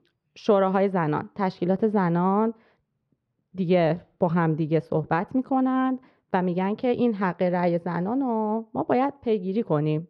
شوراهای زنان تشکیلات زنان دیگه با هم دیگه صحبت میکنن و میگن که این حق رأی زنان رو ما باید پیگیری کنیم